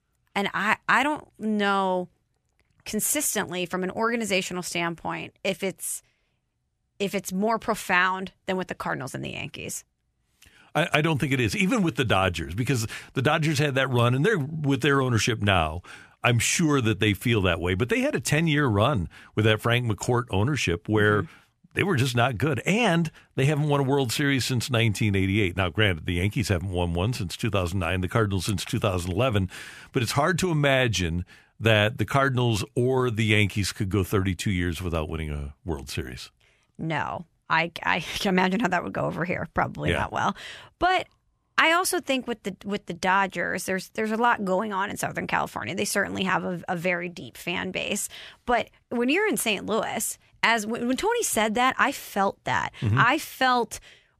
and I, I don't know consistently from an organizational standpoint if it's if it's more profound than with the Cardinals and the Yankees. I, I don't think it is, even with the Dodgers, because the Dodgers had that run, and they're with their ownership now. I'm sure that they feel that way, but they had a 10 year run with that Frank McCourt ownership where mm-hmm. they were just not good. And they haven't won a World Series since 1988. Now, granted, the Yankees haven't won one since 2009, the Cardinals since 2011, but it's hard to imagine that the Cardinals or the Yankees could go 32 years without winning a World Series. No, I can imagine how that would go over here. Probably yeah. not well. But. I also think with the with the Dodgers, there's there's a lot going on in Southern California. They certainly have a, a very deep fan base. But when you're in St. Louis, as when, when Tony said that, I felt that. Mm-hmm. I felt